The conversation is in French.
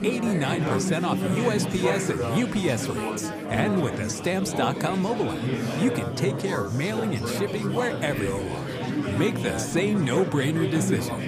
89% off USPS and UPS rates. And with the stamps.com mobile app, you can take care of mailing and shipping wherever you are. Make the same no-brainer decision